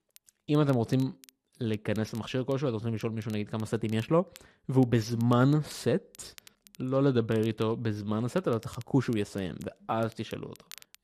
אתם רוצים... להיכנס למכשיר כלשהו אתם רוצים לשאול מישהו נגיד כמה סטים יש לו והוא בזמן סט לא לדבר איתו בזמן הסט אלא תחכו שהוא יסיים ואז תשאלו אותו.